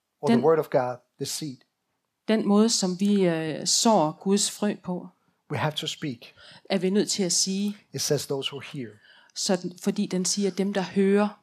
or den, the word of God, the seed. Den måde, som vi så Guds frø på we have to speak. Er vi nødt til sige, it says those who hear.